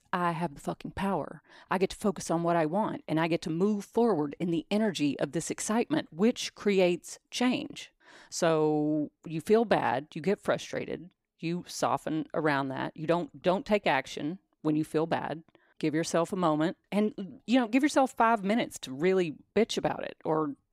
i have the fucking power i get to focus on what i want and i get to move forward in the energy of this excitement which creates change so you feel bad you get frustrated you soften around that you don't don't take action when you feel bad give yourself a moment and you know give yourself 5 minutes to really bitch about it or